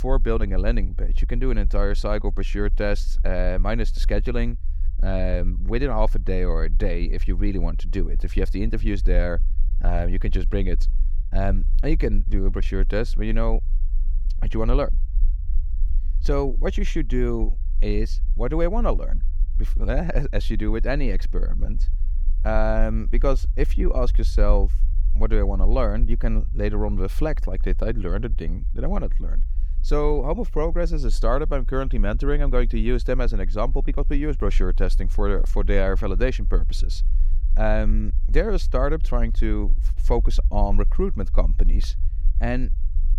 building a landing page. You can do an entire cycle of brochure test uh, minus the scheduling um, within half a day or a day if you really want to do it. If you have the interviews there, uh, you can just bring it um, and you can do a brochure test where you know what you want to learn. So, what you should do is, what do I want to learn? As you do with any experiment. Um, because if you ask yourself, what do I want to learn? You can later on reflect, like, did I learn the thing that I wanted to learn? So, Home of Progress is a startup I'm currently mentoring. I'm going to use them as an example because we use brochure testing for for their validation purposes. Um, they're a startup trying to f- focus on recruitment companies and